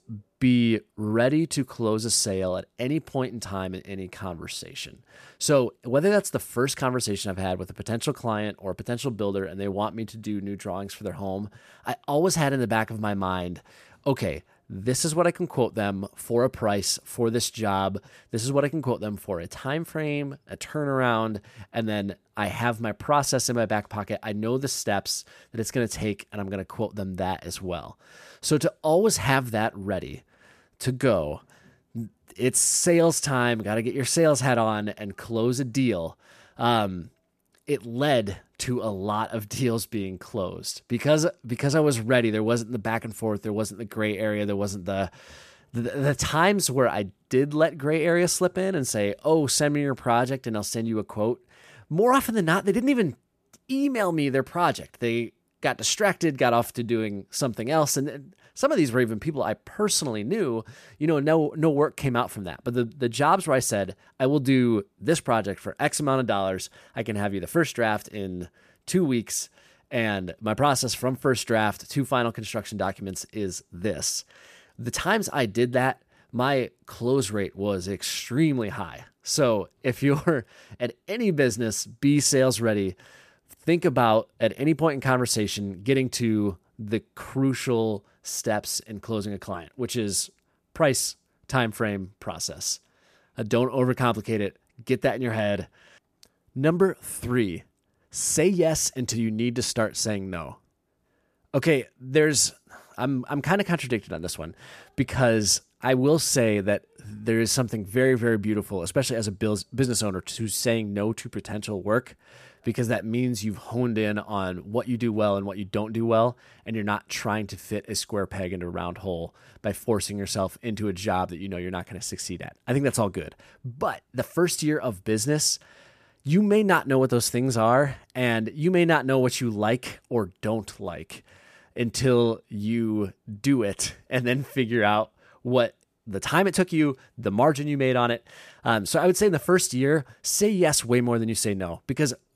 be ready to close a sale at any point in time in any conversation. So, whether that's the first conversation I've had with a potential client or a potential builder, and they want me to do new drawings for their home, I always had in the back of my mind, okay this is what i can quote them for a price for this job this is what i can quote them for a time frame a turnaround and then i have my process in my back pocket i know the steps that it's going to take and i'm going to quote them that as well so to always have that ready to go it's sales time got to get your sales hat on and close a deal um, it led to a lot of deals being closed because because i was ready there wasn't the back and forth there wasn't the gray area there wasn't the, the the times where i did let gray area slip in and say oh send me your project and i'll send you a quote more often than not they didn't even email me their project they got distracted got off to doing something else and some of these were even people I personally knew, you know, no no work came out from that. But the, the jobs where I said, I will do this project for X amount of dollars, I can have you the first draft in two weeks. And my process from first draft to final construction documents is this. The times I did that, my close rate was extremely high. So if you're at any business, be sales ready, think about at any point in conversation getting to the crucial steps in closing a client which is price time frame process don't overcomplicate it get that in your head number three say yes until you need to start saying no okay there's i'm, I'm kind of contradicted on this one because i will say that there is something very very beautiful especially as a business owner to saying no to potential work because that means you've honed in on what you do well and what you don't do well and you're not trying to fit a square peg into a round hole by forcing yourself into a job that you know you're not going to succeed at i think that's all good but the first year of business you may not know what those things are and you may not know what you like or don't like until you do it and then figure out what the time it took you the margin you made on it um, so i would say in the first year say yes way more than you say no because